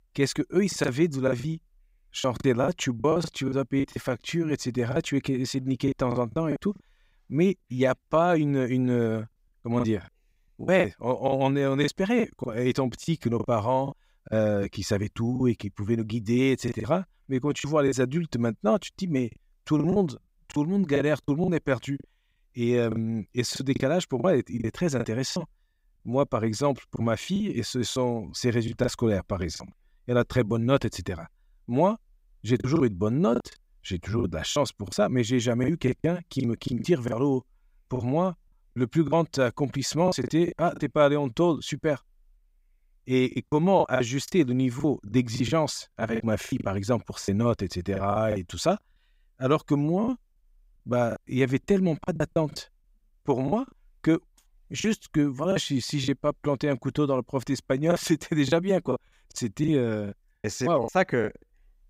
qu'est-ce que eux ils savaient de la vie Genre, t'es là, tu bosses, tu dois payer tes factures, etc. Tu essaies de niquer de temps en temps et tout. Mais il n'y a pas une, une... Comment dire Ouais, on, on, est, on espérait, étant petit que nos parents, euh, qui savaient tout et qui pouvaient nous guider, etc. Mais quand tu vois les adultes maintenant, tu te dis, mais tout le monde, tout le monde galère, tout le monde est perdu. Et, euh, et ce décalage, pour moi, il est très intéressant. Moi, par exemple, pour ma fille, et ce sont ses résultats scolaires, par exemple. Elle a très bonnes notes, etc. Moi, j'ai toujours eu de bonnes notes, j'ai toujours eu de la chance pour ça, mais j'ai jamais eu quelqu'un qui me, qui me tire vers le haut. Pour moi, le plus grand accomplissement, c'était ah t'es pas allé en super. Et, et comment ajuster le niveau d'exigence avec ma fille, par exemple pour ses notes, etc. et tout ça. Alors que moi, bah il y avait tellement pas d'attente pour moi que juste que voilà si je si j'ai pas planté un couteau dans le prof d'espagnol, c'était déjà bien quoi. C'était euh, mais c'est voilà. pour ça que